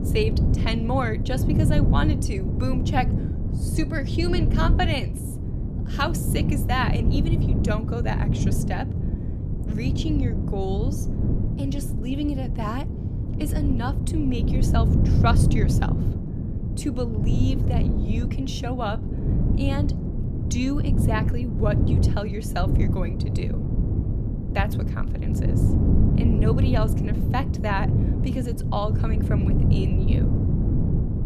saved 10 more just because I wanted to. Boom, check, superhuman confidence. How sick is that? And even if you don't go that extra step, reaching your goals and just leaving it at that is enough to make yourself trust yourself, to believe that you can show up and do exactly what you tell yourself you're going to do. That's what confidence is. And nobody else can affect that because it's all coming from within you.